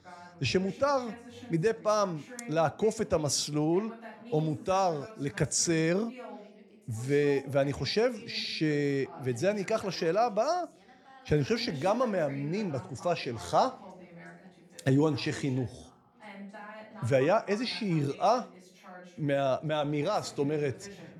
זה שמותר מדי פעם לעקוף את המסלול או מותר לקצר ו, ואני חושב ש, ואת זה אני אקח לשאלה הבאה שאני חושב שגם המאמנים בתקופה שלך היו אנשי חינוך. והיה איזושהי יראה מהאמירה, זאת אומרת,